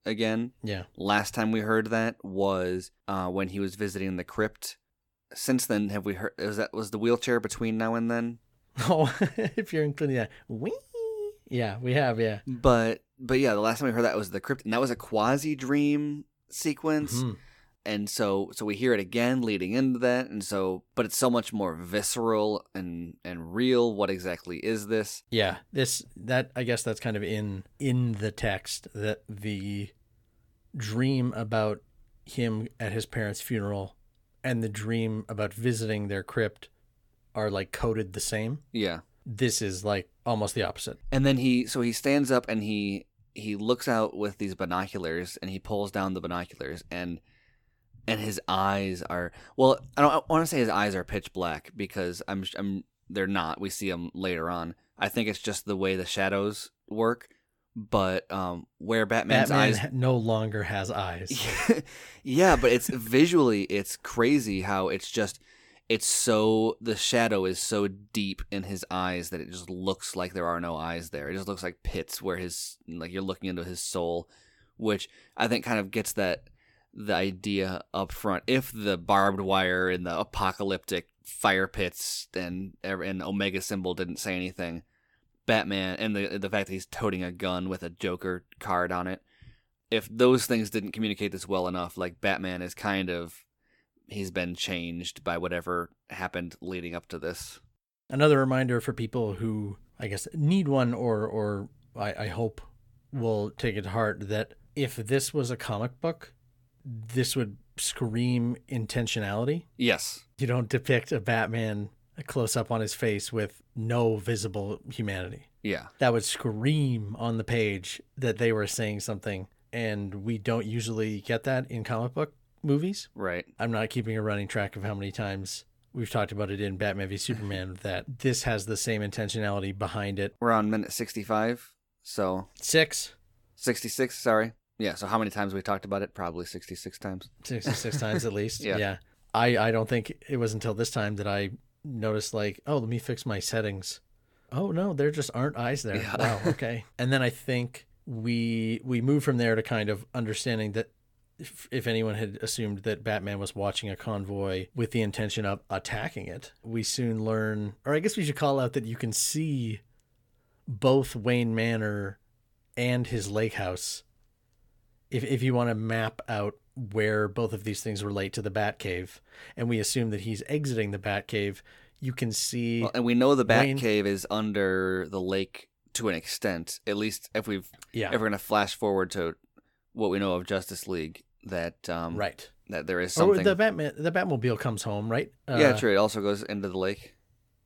again. Yeah. Last time we heard that was uh, when he was visiting the crypt. Since then, have we heard? Was that was the wheelchair between now and then? Oh, if you're including that, we yeah we have yeah, but but yeah, the last time we heard that was the crypt, and that was a quasi dream sequence, mm-hmm. and so so we hear it again leading into that, and so but it's so much more visceral and and real. What exactly is this? Yeah, this that I guess that's kind of in in the text that the dream about him at his parents' funeral and the dream about visiting their crypt are like coded the same. Yeah. This is like almost the opposite. And then he so he stands up and he he looks out with these binoculars and he pulls down the binoculars and and his eyes are well I don't I want to say his eyes are pitch black because I'm I'm they're not. We see them later on. I think it's just the way the shadows work. But um where Batman's Batman eyes ha- no longer has eyes. yeah, but it's visually it's crazy how it's just it's so the shadow is so deep in his eyes that it just looks like there are no eyes there. It just looks like pits where his like you're looking into his soul, which I think kind of gets that the idea up front. If the barbed wire and the apocalyptic fire pits and and Omega symbol didn't say anything, Batman and the the fact that he's toting a gun with a Joker card on it, if those things didn't communicate this well enough, like Batman is kind of. He's been changed by whatever happened leading up to this. Another reminder for people who I guess need one or or I, I hope will take it to heart that if this was a comic book, this would scream intentionality. Yes. You don't depict a Batman close up on his face with no visible humanity. Yeah. That would scream on the page that they were saying something, and we don't usually get that in comic book movies. Right. I'm not keeping a running track of how many times we've talked about it in Batman v Superman that this has the same intentionality behind it. We're on minute sixty five. So six? Sixty six, sorry. Yeah. So how many times we talked about it? Probably sixty-six times. Sixty six times at least. yeah. yeah. I, I don't think it was until this time that I noticed like, oh let me fix my settings. Oh no, there just aren't eyes there. Yeah. Wow. Okay. and then I think we we move from there to kind of understanding that if anyone had assumed that Batman was watching a convoy with the intention of attacking it, we soon learn—or I guess we should call out—that you can see both Wayne Manor and his lake house. If, if you want to map out where both of these things relate to the Batcave, and we assume that he's exiting the Bat Cave, you can see, well, and we know the Batcave cave is under the lake to an extent, at least if we've yeah. ever going to flash forward to. What we know of Justice League that um right that there is something... oh, the batman- the Batmobile comes home right,' uh, Yeah, true it also goes into the lake,